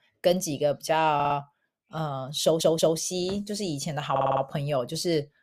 跟几个比较。呃，熟悉就是以前的好朋友，就是